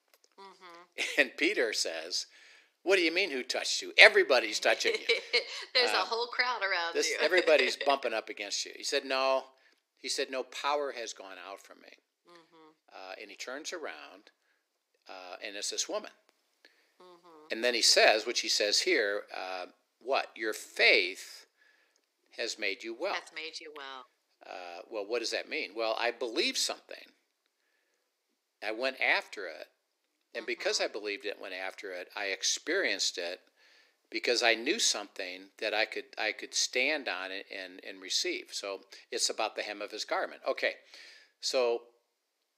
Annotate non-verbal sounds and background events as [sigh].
Mm-hmm. And Peter says, "What do you mean? Who touched you? Everybody's touching you. [laughs] There's um, a whole crowd around here. [laughs] everybody's bumping up against you." He said, "No." He said, "No power has gone out from me." Mm-hmm. Uh, and he turns around, uh, and it's this woman. Mm-hmm. And then he says, "Which he says here, uh, what your faith?" Has made you well. Has made you well. Uh, well, what does that mean? Well, I believe something. I went after it, and mm-hmm. because I believed it, went after it. I experienced it, because I knew something that I could I could stand on and, and, and receive. So it's about the hem of his garment. Okay. So,